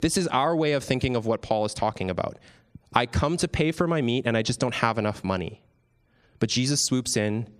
this is our way of thinking of what paul is talking about. i come to pay for my meat and i just don't have enough money. but jesus swoops in